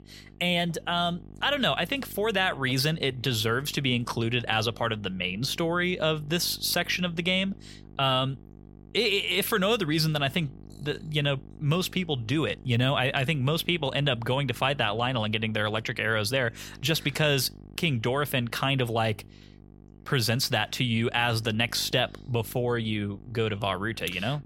and um, I don't know. I think for that reason, it deserves to be included as a part of the main story of this section of the game. Um, if for no other reason, than I think that you know most people do it. You know, I, I think most people end up going to fight that Lionel and getting their electric arrows there just because King Dorphin kind of like presents that to you as the next step before you go to Varuta, you know?